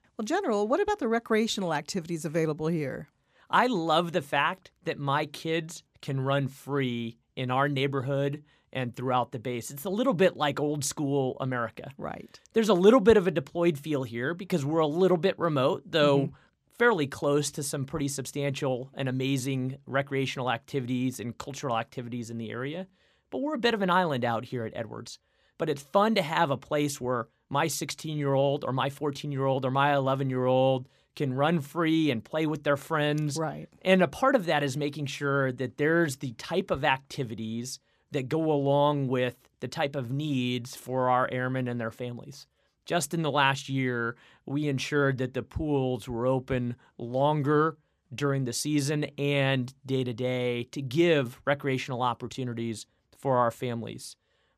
Well, General, what about the recreational activities available here? I love the fact that my kids can run free. In our neighborhood and throughout the base. It's a little bit like old school America. Right. There's a little bit of a deployed feel here because we're a little bit remote, though mm-hmm. fairly close to some pretty substantial and amazing recreational activities and cultural activities in the area. But we're a bit of an island out here at Edwards. But it's fun to have a place where my 16 year old or my 14 year old or my 11 year old can run free and play with their friends. Right. And a part of that is making sure that there's the type of activities that go along with the type of needs for our airmen and their families. Just in the last year, we ensured that the pools were open longer during the season and day to day to give recreational opportunities for our families.